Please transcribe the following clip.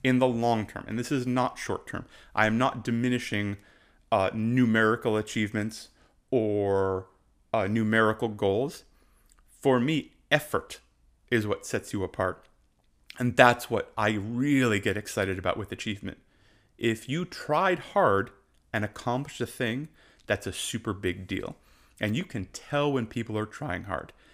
in the long term—and this is not short term—I am not diminishing uh, numerical achievements or uh, numerical goals. For me, effort is what sets you apart. And that's what I really get excited about with achievement. If you tried hard and accomplished a thing, that's a super big deal. And you can tell when people are trying hard.